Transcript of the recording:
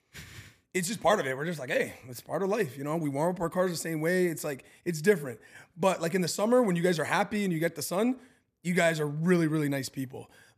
it's just part of it we're just like hey it's part of life you know we warm up our cars the same way it's like it's different but like in the summer when you guys are happy and you get the sun you guys are really really nice people